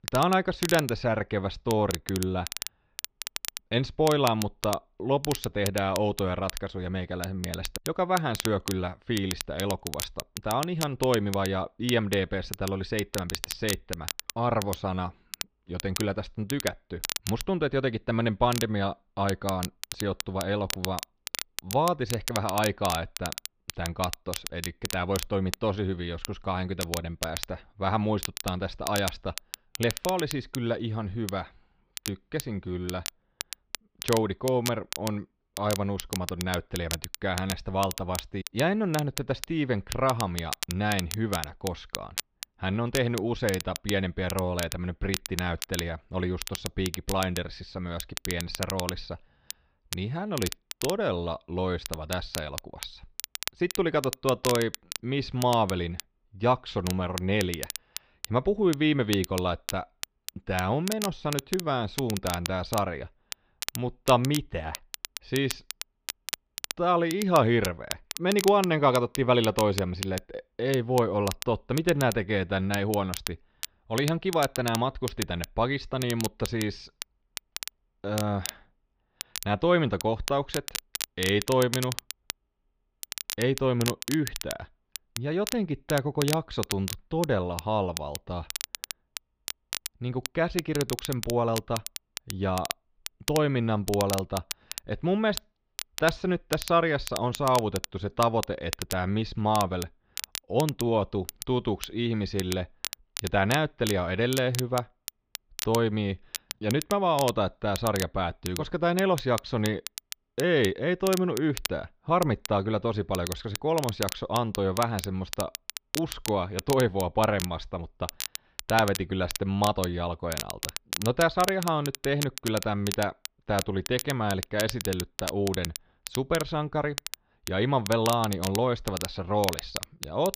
Tämä on aika sydäntä särkevä story kyllä, en spoilaa, mutta lopussa tehdään outoja ratkaisuja meikäläisen mielestä, joka vähän syö kyllä fiilistä elokuvasta. Tämä on ihan toimiva ja IMDBssä täällä oli 7.7 arvosana, joten kyllä tästä on tykätty. Musta tuntuu, että jotenkin tämmönen pandemia-aikaan sijoittuva elokuva vaatisi ehkä vähän aikaa, että tämän kattois. että tämä voisi toimia tosi hyvin joskus 20 vuoden päästä. Vähän muistuttaa tästä ajasta. Leffa oli siis kyllä ihan hyvä. Tykkäsin kyllä. Jodie Comer on aivan uskomaton näyttelijä, mä tykkään hänestä valtavasti. Ja en ole nähnyt tätä Steven Grahamia näin hyvänä koskaan. Hän on tehnyt useita pienempiä rooleja, tämmönen brittinäyttelijä, oli just tuossa Peaky Blindersissa myöskin pienessä roolissa. Niin hän oli todella loistava tässä elokuvassa. Sitten tuli katsottua toi Miss Marvelin jakso numero neljä. Ja mä puhuin viime viikolla, että tää on menossa nyt hyvään suuntaan tää sarja. Mutta mitä? Siis, tää oli ihan hirveä. Me niinku Annenkaan katsottiin välillä toisiamme silleen, että ei voi olla totta. Miten nää tekee tän näin huonosti? Oli ihan kiva, että nämä matkusti tänne Pakistaniin, mutta siis... Äh, nämä toimintakohtaukset ei toiminut. Ei toiminut yhtään. Ja jotenkin tää koko jakso tuntui todella halvalta. Niinku käsikirjoituksen puolelta ja Toiminnan puolelta, että mun mielestä tässä nyt tässä sarjassa on saavutettu se tavoite, että tämä Miss Marvel on tuotu tutuksi ihmisille ja tämä näyttelijä on edelleen hyvä, toimii ja nyt mä vaan ootan, että tämä sarja päättyy, koska tämä nelosjakso niin ei, ei toiminut yhtään. Harmittaa kyllä tosi paljon, koska se kolmosjakso antoi jo vähän semmoista uskoa ja toivoa paremmasta, mutta tämä veti kyllä sitten maton jalkojen alta. No tämä sarjahan on nyt tehnyt kyllä tämän, mitä tämä tuli tekemään, eli esitellyt uuden supersankari. Ja Iman Vellaani on loistava tässä roolissa. Ja